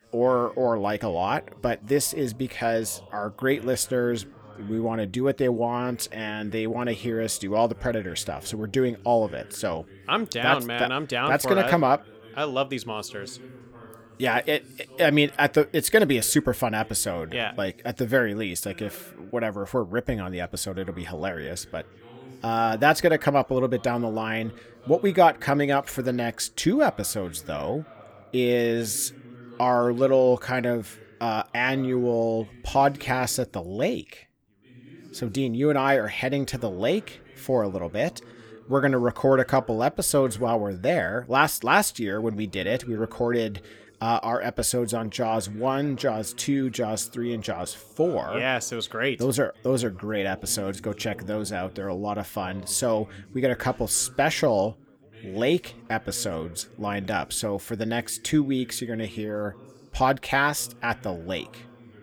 Or, or like a lot, but this is because our great listeners. We want to do what they want, and they want to hear us do all the predator stuff. So we're doing all of it. So I'm down, man. That, I'm down. That's for gonna it. come up. I love these monsters. Yeah, it, it. I mean, at the, it's gonna be a super fun episode. Yeah. Like at the very least, like if whatever, if we're ripping on the episode, it'll be hilarious. But, uh, that's gonna come up a little bit down the line. What we got coming up for the next two episodes, though, is our little kind of uh, annual podcast at the lake so dean you and i are heading to the lake for a little bit we're going to record a couple episodes while we're there last last year when we did it we recorded uh, our episodes on jaws one jaws two jaws three and jaws four yes it was great those are those are great episodes go check those out they're a lot of fun so we got a couple special Lake episodes lined up. So for the next two weeks, you're gonna hear podcast at the lake.